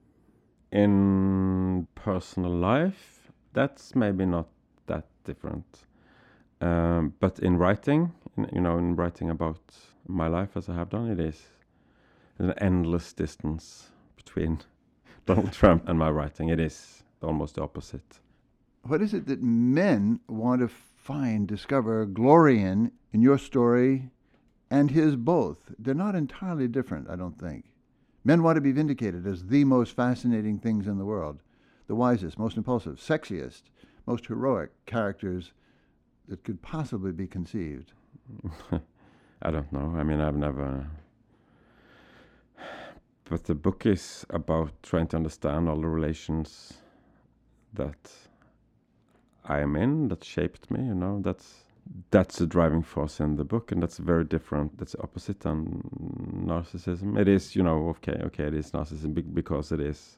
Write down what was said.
in personal life that's maybe not different um, but in writing you know in writing about my life as I have done it is an endless distance between Donald Trump and my writing it is almost the opposite What is it that men want to find discover glory in in your story and his both they're not entirely different I don't think. Men want to be vindicated as the most fascinating things in the world the wisest, most impulsive sexiest. Most heroic characters that could possibly be conceived? I don't know. I mean, I've never. but the book is about trying to understand all the relations that I am in that shaped me, you know. That's that's the driving force in the book, and that's very different. That's opposite than narcissism. It is, you know, okay, okay, it is narcissism because it is